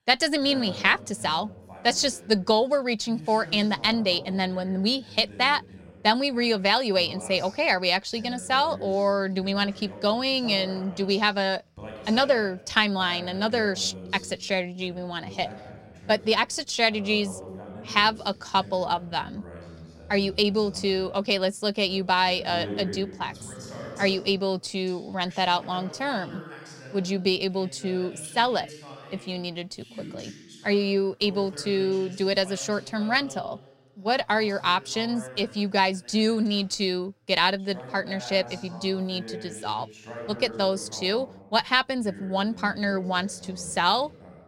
That doesn't mean we have to sell. That's just the goal we're reaching for and the end date. And then when we hit that, then we reevaluate and say, okay, are we actually gonna sell, or do we want to keep going and do we have a another timeline, another sh- exit strategy we want to hit? But the exit strategies have a couple of them. Are you able to? Okay, let's look at you buy a, a duplex. Are you able to rent that out long term? Would you be able to sell it if you needed to quickly? Are you able to do it as a short term rental? What are your options if you guys do need to get out of the partnership, if you do need to dissolve? Look at those two. What happens if one partner wants to sell